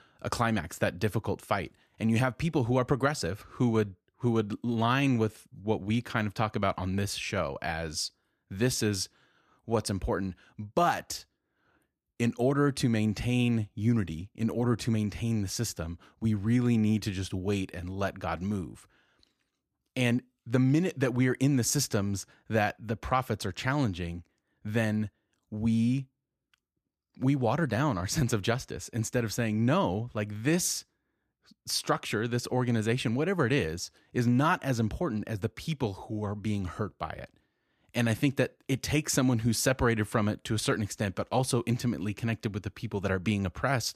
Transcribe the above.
a climax that difficult fight and you have people who are progressive who would who would line with what we kind of talk about on this show as this is what's important but in order to maintain unity in order to maintain the system we really need to just wait and let God move and the minute that we are in the systems that the prophets are challenging, then we, we water down our sense of justice instead of saying, no, like this structure, this organization, whatever it is, is not as important as the people who are being hurt by it. And I think that it takes someone who's separated from it to a certain extent, but also intimately connected with the people that are being